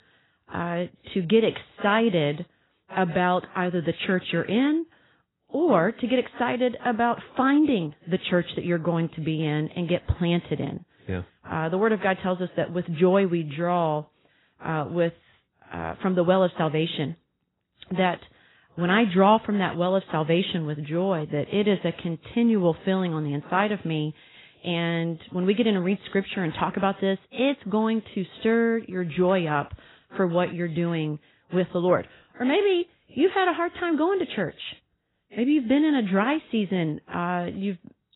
to get excited about either the church you're in or to get excited about finding the church that you're going to be in and get planted in. Yeah, uh, the Word of God tells us that with joy we draw uh, with uh, from the well of salvation. That when I draw from that well of salvation with joy, that it is a continual filling on the inside of me. And when we get in and read scripture and talk about this, it's going to stir your joy up for what you're doing with the Lord. Or maybe you've had a hard time going to church. Maybe you've been in a dry season. Uh, you've